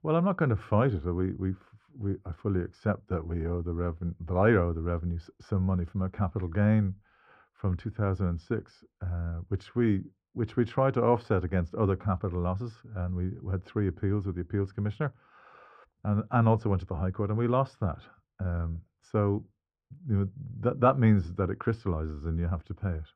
Well, I'm not going to fight it. We, we, we I fully accept that we owe the revenue I owe the revenue some money from a capital gain from 2006, uh, which we, which we tried to offset against other capital losses, and we had three appeals with the appeals commissioner, and and also went to the high court, and we lost that. Um, so. You know, that that means that it crystallizes and you have to pay it,